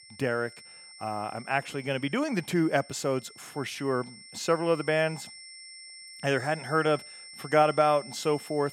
Derek, uh, I'm actually going to be doing the two episodes for sure. Several other bands either hadn't heard of, forgot about, and so